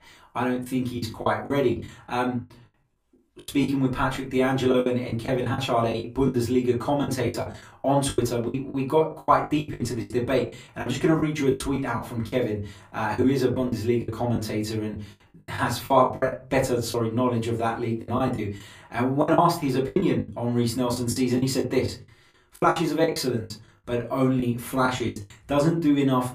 I don't think he's quite ready um Speaking with Patrick D'Angelo and, and Kevin Hatchard, a Bundesliga commentator on Twitter, we we got quite deep into this debate, and I'm just going to read you a tweet out from Kevin, uh, who is a Bundesliga commentator and has far bre- better, sorry, knowledge of that league than I do. And when asked his opinion on Reece Nelson's season, he said this. Flashes of excellence, but only flashes. Doesn't do enough